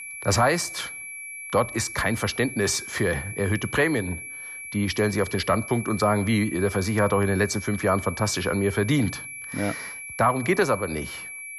Das heißt, dort ist kein Verständnis für erhöhte Prämien. Die stellen sich auf den Standpunkt und sagen, wie der Versicherer hat auch in den letzten fünf Jahren fantastisch an mir verdient. Ja. Darum geht es aber nicht.